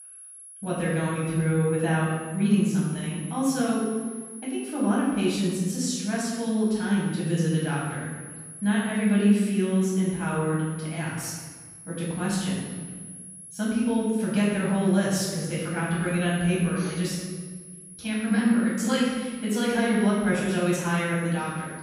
what they're going through without reading something. Also, I think for a lot of patients it's a stressful time to visit a doctor. Not everybody feels empowered to ask or to question. Some people forget their whole list cuz they forgot to bring it on paper and they just can't remember. It's like it's like how your blood pressure is always higher at the doctor